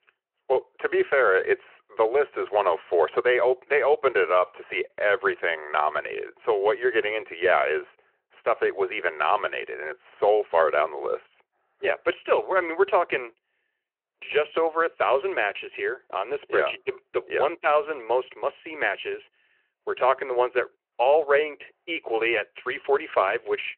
Well, to be fair, it's the list is 104, so they op- they opened it up to see everything nominated. So what you're getting into, yeah, is stuff that was even nominated, and it's so far down the list. Yeah, but still, we're, I mean, we're talking. Just over a thousand matches here on this spreadsheet. The, the yeah. 1000 most must see matches. We're talking the ones that all ranked equally at 345, which